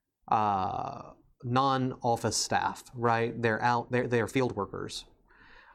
uh, non-office staff. Right, they're out. They they are field workers.